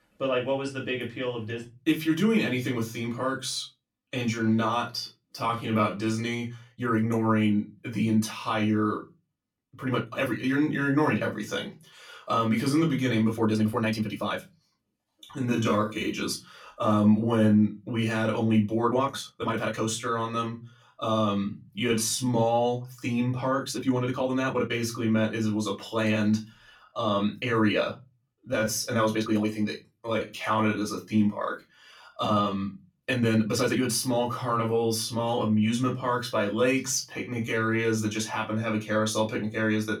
but like what was the big appeal of disney if you're doing anything with theme parks and you're not talking about disney you're ignoring the entire pretty much every you're you're ignoring everything um because in the beginning before disney before 1955 in the dark ages um when we had only boardwalks that might have had a coaster on them um you had small theme parks if you wanted to call them that what it basically meant is it was a planned um area that's and that was basically the only thing that like counted as a theme park um and then besides that, you had small carnivals, small amusement parks by lakes, picnic areas that just happened to have a carousel, picnic areas that